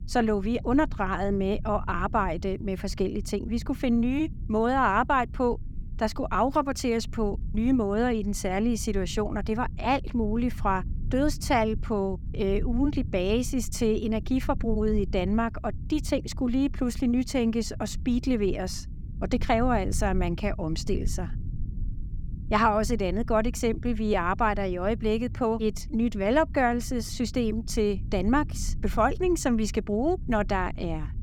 så lå vi underdraget med at arbejde med forskellige ting. Vi skulle finde nye måder at arbejde på, der skulle afrapporteres på nye måder i den særlige situation, og det var alt muligt fra dødstal på øh, ugentlig basis til energiforbruget i Danmark, og de ting skulle lige pludselig nytænkes og speedleveres, og det kræver altså, at man kan omstille sig. Jeg har også et andet godt eksempel. Vi arbejder i øjeblikket på et nyt valgopgørelsesystem til Danmarks befolkning, som vi skal bruge, når der er